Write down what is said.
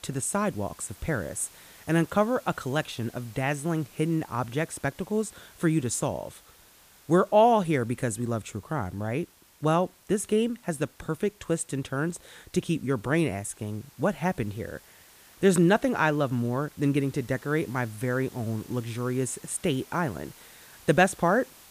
to the sidewalks of Paris and uncover a collection of dazzling hidden object spectacles for you to solve. We're all here because we love true crime, right? Well, this game has the perfect twists and turns to keep your brain asking, what happened here? There's nothing I love more than getting to decorate my very own luxurious state island. The best part?